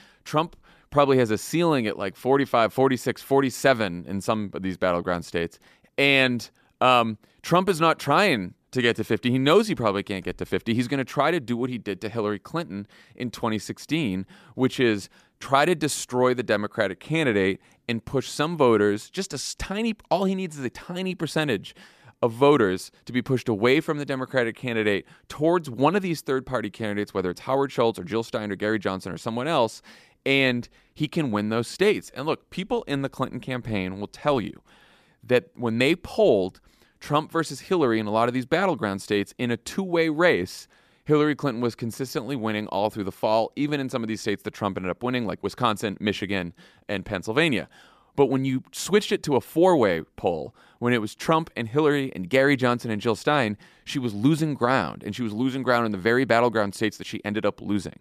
trump probably has a ceiling at like 45 46 47 in some of these battleground states and um trump is not trying to get to 50. He knows he probably can't get to 50. He's going to try to do what he did to Hillary Clinton in 2016, which is try to destroy the Democratic candidate and push some voters, just as tiny, all he needs is a tiny percentage of voters to be pushed away from the Democratic candidate towards one of these third party candidates, whether it's Howard Schultz or Jill Stein or Gary Johnson or someone else, and he can win those states. And look, people in the Clinton campaign will tell you that when they polled, Trump versus Hillary in a lot of these battleground states in a two way race, Hillary Clinton was consistently winning all through the fall, even in some of these states that Trump ended up winning, like Wisconsin, Michigan, and Pennsylvania. But when you switched it to a four way poll, when it was Trump and Hillary and Gary Johnson and Jill Stein, she was losing ground. And she was losing ground in the very battleground states that she ended up